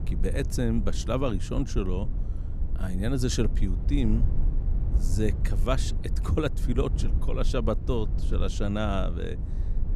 כי בעצם בשלב הראשון שלו, העניין הזה של פיוטים, זה כבש את כל התפילות של כל השבתות של השנה, ושחריס, ומאירי,